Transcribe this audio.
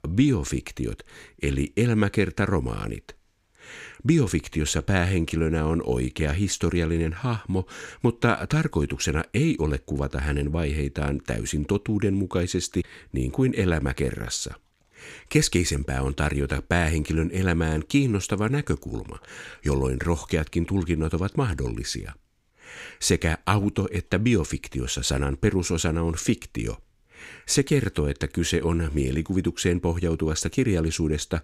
biofiktiot eli elämäkerta romaanit. Biofiktiossa päähenkilönä on oikea historiallinen hahmo, mutta tarkoituksena ei ole kuvata hänen vaiheitaan täysin totuudenmukaisesti niin kuin elämäkerrassa. Keskeisempää on tarjota päähenkilön elämään kiinnostava näkökulma, jolloin rohkeatkin tulkinnot ovat mahdollisia. Sekä auto- että biofiktiossa sanan perusosana on fiktio. Se kertoo, että kyse on mielikuvitukseen pohjautuvasta kirjallisuudesta,